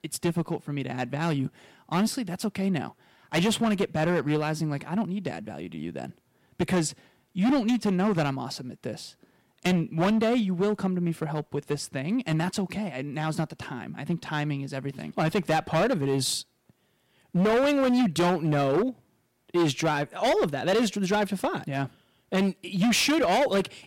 it's difficult for me to add value. Honestly, that's okay now. I just want to get better at realizing like I don't need to add value to you then, because you don't need to know that I'm awesome at this. And one day you will come to me for help with this thing, and that's okay. and now's not the time. I think timing is everything. Well I think that part of it is knowing when you don't know is drive all of that. That is the drive to five. Yeah. And you should all like